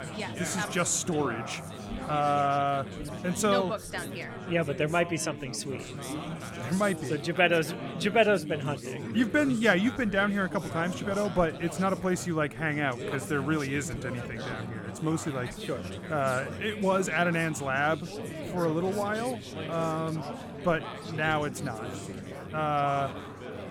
yes. This absolutely. is just storage. Uh yeah. and so No books down here. Yeah, but there might be something sweet. There might be. So Gibetto's, Jibetto's been hunting. You've been Yeah, you've been down here a couple times, Gibetto, but it's not a place you like hang out cuz there really isn't anything down here. It's mostly like Sure. Uh it was at lab for a little while, um but now it's not. Uh